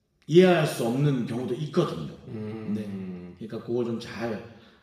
이해할 수 없는 경우도 있거든요. 음. 네. 그러니까 그걸 좀잘